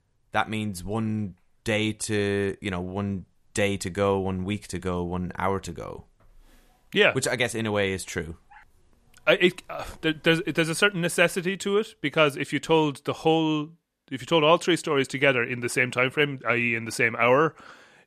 that means one day to you know one day to go, one week to go, one hour to go. Yeah, which I guess in a way is true. I, it, uh, there, there's there's a certain necessity to it because if you told the whole if you told all three stories together in the same time frame, i.e. in the same hour.